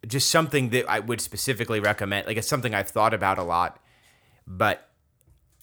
just something that I would specifically recommend. Like it's something I've thought about a lot, but